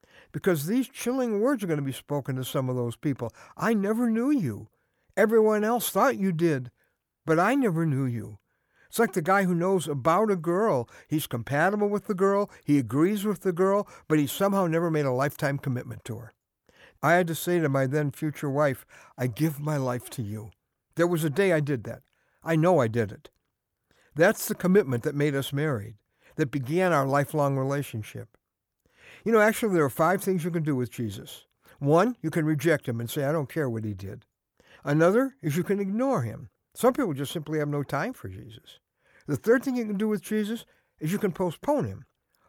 because these chilling words are going to be spoken to some of those people. I never knew you. Everyone else thought you did, but I never knew you. It's like the guy who knows about a girl. He's compatible with the girl. He agrees with the girl, but he somehow never made a lifetime commitment to her. I had to say to my then future wife, I give my life to you. There was a day I did that. I know I did it. That's the commitment that made us married, that began our lifelong relationship. You know, actually, there are five things you can do with Jesus. One, you can reject him and say, I don't care what he did. Another is you can ignore him. Some people just simply have no time for Jesus. The third thing you can do with Jesus is you can postpone him.